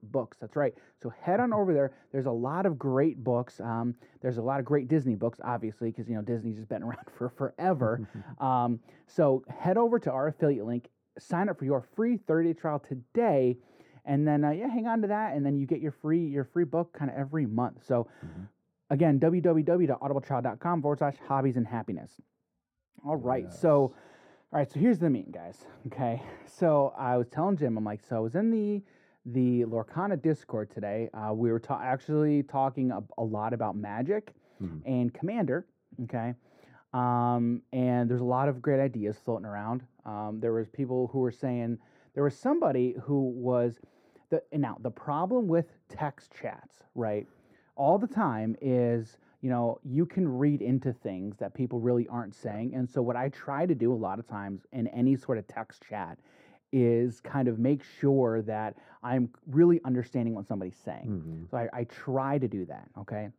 books. That's right. So head on over there. There's a lot of great books. Um, there's a lot of great Disney books, obviously, because you know Disney's just been around for forever. Um, so head over to our affiliate link. Sign up for your free 30 day trial today. And then uh, yeah, hang on to that. And then you get your free your free book kind of every month. So mm-hmm. again, www.audibletrial.com forward slash hobbies and happiness. All yes. right. So all right, so here's the meeting guys. Okay. So I was telling Jim, I'm like, so I was in the the Lorcana Discord today. Uh, we were ta- actually talking a, a lot about magic mm-hmm. and commander. Okay. Um and there's a lot of great ideas floating around. Um there was people who were saying there was somebody who was the and now the problem with text chats, right, all the time is, you know, you can read into things that people really aren't saying. And so what I try to do a lot of times in any sort of text chat is kind of make sure that I'm really understanding what somebody's saying. Mm-hmm. So I, I try to do that, okay?